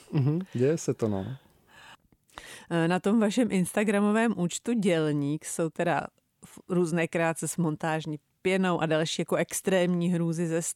Uhum, děje se to, no. Na tom vašem instagramovém účtu dělník jsou teda v různé kráce s montážní pěnou a další jako extrémní hrůzy ze